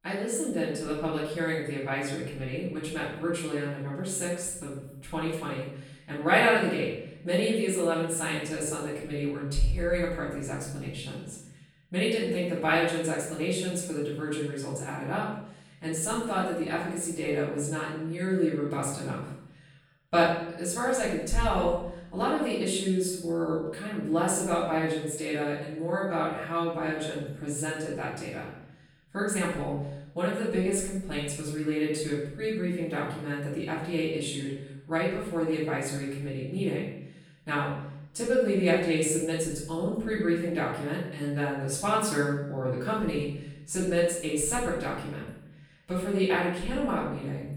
i listened in to the public hearing of the advisory committee which met virtually on november 6th of 2020 and right out of the gate many of these 11 scientists on the committee were tearing apart these explanations many didn't think that biogen's explanations for the diverging results added up and some thought that the efficacy data was not nearly robust enough but as far as I can tell, a lot of the issues were kind of less about Biogen's data and more about how Biogen presented that data. For example, one of the biggest complaints was related to a pre-briefing document that the FDA issued right before the advisory committee meeting. Now, typically the FDA submits its own pre-briefing document and then the sponsor or the company submits a separate document. But for the Aducanumab meeting,